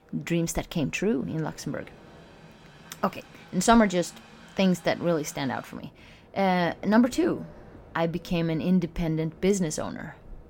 dreams that came true in Luxembourg. Okay, and some are just things that really stand out for me. Uh, number two, I became an independent business owner.